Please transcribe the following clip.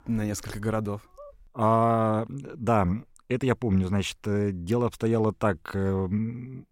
на нескольких городов? А, да. Это я помню, значит, дело обстояло так: